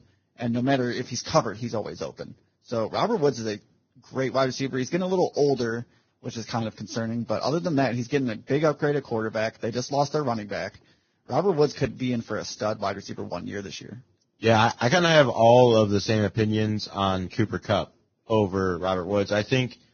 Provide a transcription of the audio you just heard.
and no matter if he's covered, he's always open. So Robert Woods is a. Great wide receiver. He's getting a little older, which is kind of concerning. But other than that, he's getting a big upgrade at quarterback. They just lost their running back. Robert Woods could be in for a stud wide receiver one year this year. Yeah, I, I kind of have all of the same opinions on Cooper Cup over Robert Woods. I think,